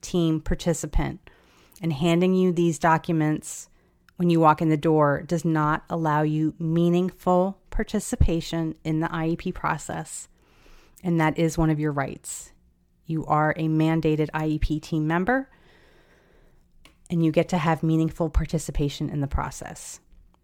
team participant. And handing you these documents when you walk in the door does not allow you meaningful participation in the IEP process. And that is one of your rights. You are a mandated IEP team member, and you get to have meaningful participation in the process.